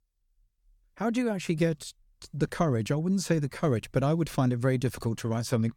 How do you actually get the courage? I wouldn't say the courage, but I would find it very difficult to write something